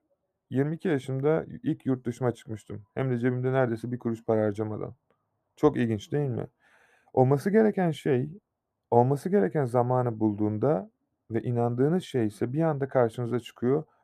22 yaşımda ilk yurt dışıma çıkmıştım. Hem de cebimde neredeyse bir kuruş para harcamadan. Çok ilginç değil mi? Olması gereken şey, olması gereken zamanı bulduğunda ve inandığınız şey ise bir anda karşınıza çıkıyor